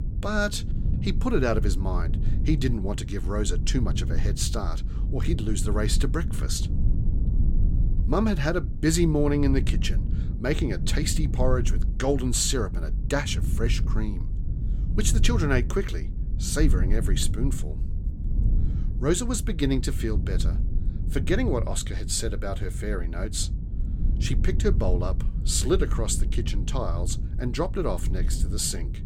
But he put it out of his mind. He didn't want to give Rosa too much of a head start, or he'd lose the race to breakfast. Mum had had a busy morning in the kitchen, making a tasty porridge with golden syrup and a dash of fresh cream, which the children ate quickly, savouring every spoonful. Rosa was beginning to feel better, forgetting what Oscar had said about her fairy notes. She picked her bowl up, slid across the kitchen tiles, and dropped it off next to the sink,